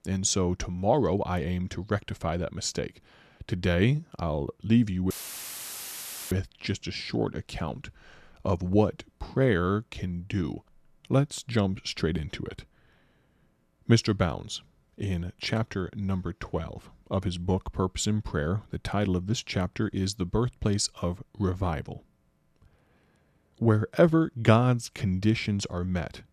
and so tomorrow i aim to rectify that mistake today i'll leave you with just a short account of what prayer can do let's jump straight into it mr bounds. In chapter number twelve of his book *Purpose in Prayer*, the title of this chapter is "The Birthplace of Revival." Wherever God's conditions are met,